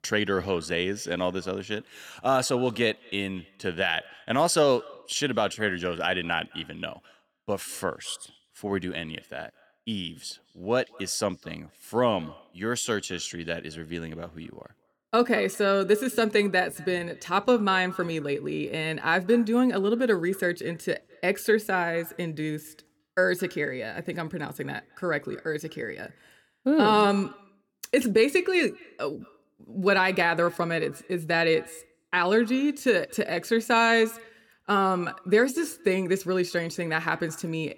Trader Jose's and all this other shit? Uh, so we'll get into that, and also shit about Trader Joe's. I did not even know. But first, before we do any of that, Eves, what is something from your search history that is revealing about who you are? Okay, so this is something that's been top of mind for me lately, and I've been doing a little bit of research into exercise-induced urticaria. I think I'm pronouncing that correctly. Urticaria. Um, it's basically uh, what I gather from It's is, is that it's allergy to to exercise. Um, there's this thing, this really strange thing that happens to me